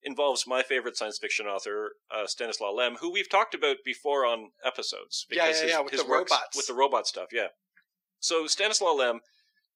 involves my favorite science fiction author, uh, Stanislaw Lem, who we've talked about before on episodes. Because yeah, yeah, yeah, his, yeah with the robots. With the robot stuff, yeah. So Stanislaw Lem,